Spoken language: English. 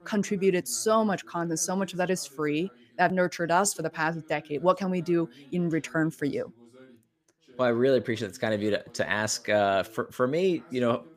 contributed so much content so much of that is free that nurtured us for the past decade what can we do in return for you well, I really appreciate that's kind of you to, to ask uh, for, for me. You know,